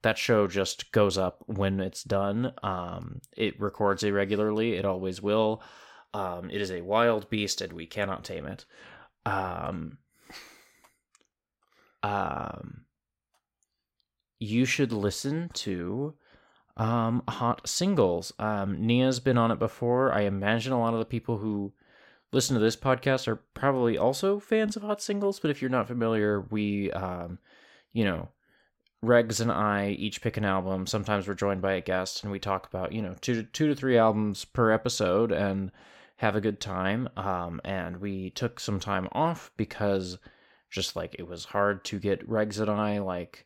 that show just goes up when it's done. Um, it records irregularly. It always will. Um, it is a wild beast, and we cannot tame it. Um, um, you should listen to um, hot singles. Um, Nia's been on it before. I imagine a lot of the people who. Listen to this podcast, are probably also fans of hot singles. But if you're not familiar, we, um, you know, Regs and I each pick an album. Sometimes we're joined by a guest and we talk about, you know, two to, two to three albums per episode and have a good time. Um, and we took some time off because just like it was hard to get Regs and I, like,